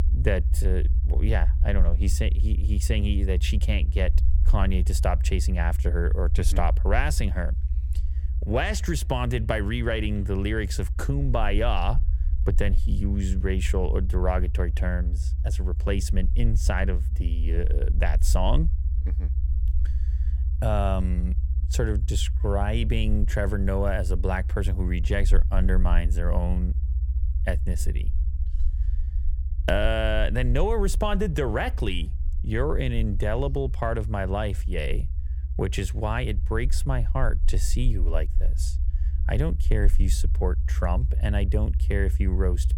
that uh, well, yeah, I don't know. He's say, he, he saying he that she can't get Kanye to stop chasing after her or to mm-hmm. stop harassing her. West responded by rewriting the lyrics of "Kumbaya," but then he used racial or derogatory terms as a replacement inside of the uh, that song, mm-hmm. um, sort of describing Trevor Noah as a black person who rejects or undermines their own ethnicity. Uh, then Noah responded directly, You're an indelible part of my life, yay, which is why it breaks my heart to see you like this. I don't care if you support Trump, and I don't care if you roast